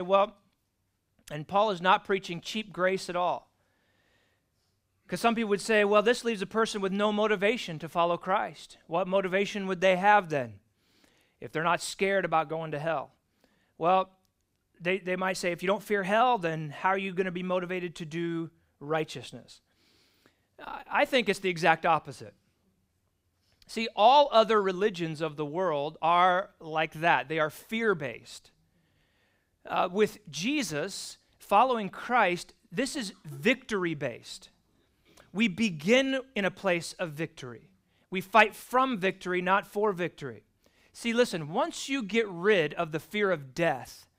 well, and Paul is not preaching cheap grace at all. Because some people would say, well, this leaves a person with no motivation to follow Christ. What motivation would they have then if they're not scared about going to hell? Well, they, they might say, if you don't fear hell, then how are you going to be motivated to do righteousness? I, I think it's the exact opposite. See, all other religions of the world are like that, they are fear based. Uh, with Jesus following Christ, this is victory based. We begin in a place of victory. We fight from victory, not for victory. See, listen, once you get rid of the fear of death,